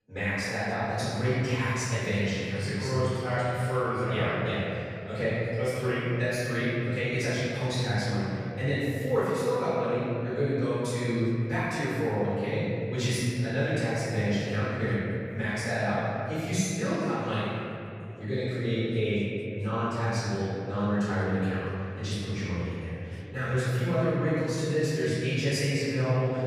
max that out. That's a great tax advantage account because it grows so, tax deferred. Is that yeah, right? Yeah. Okay. So That's three. That's three. Okay. It's actually post-tax money. And then four: if you still got money, you're going to go to back to your four hundred one k which is another tax advantaged account you're going to max that out. If you still got money, you're going to create a non-taxable non-retirement account and just put your money in there. Now, there's a few other wrinkles to this. There's HSAs available,